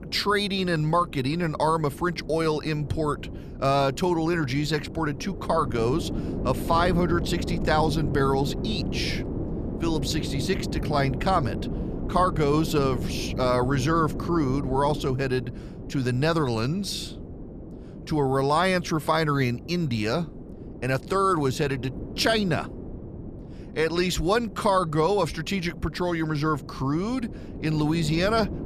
Trading and Marketing, an arm of French oil import uh, total energies, exported two cargoes of five hundred sixty thousand barrels each. Philip sixty six declined comment. Cargoes of uh, reserve crude were also headed to the Netherlands, to a reliance refinery in India, and a third was headed to China. At least one cargo of Strategic Petroleum Reserve crude in Louisiana